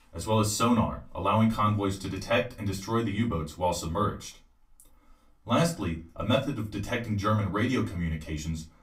as well as sonar, allowing convoys to detect and destroy the U boats while submerged. Lastly, a method of detecting German radio communications